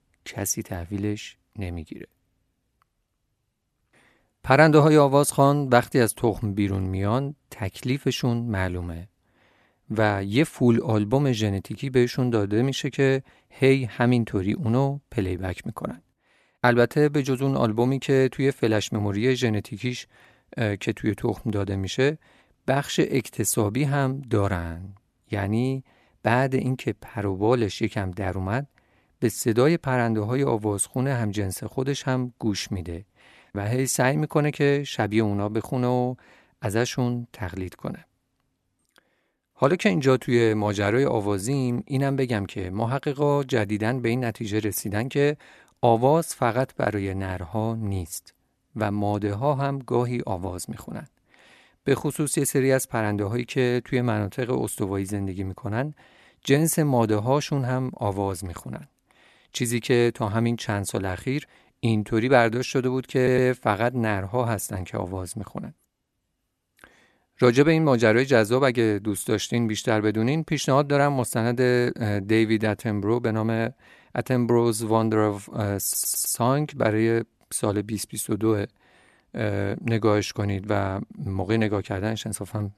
کسی تحویلش نمیگیره. پرنده های آوازخوان وقتی از تخم بیرون میان تکلیفشون معلومه و یه فول آلبوم ژنتیکی بهشون داده میشه که هی همینطوری اونو پلی بک میکنن البته به جز اون آلبومی که توی فلش مموری ژنتیکیش که توی تخم داده میشه بخش اکتسابی هم دارن یعنی بعد اینکه پروبالش یکم در اومد به صدای پرنده های آوازخون هم جنس خودش هم گوش میده و هی سعی میکنه که شبیه اونا بخونه و ازشون تقلید کنه. حالا که اینجا توی ماجرای آوازیم اینم بگم که محققا جدیدن به این نتیجه رسیدن که آواز فقط برای نرها نیست و ماده ها هم گاهی آواز میخونن. به خصوص یه سری از پرنده هایی که توی مناطق استوایی زندگی میکنن جنس ماده هاشون هم آواز میخونن. چیزی که تا همین چند سال اخیر اینطوری برداشت شده بود که فقط نرها هستند که آواز میخونن. راجع به این ماجرای جذاب اگه دوست داشتین بیشتر بدونین پیشنهاد دارم مستند دیوید اتمبرو به نام اتمبروز واندر اف سانگ برای سال 2022 نگاهش کنید و موقع نگاه کردنش انصافا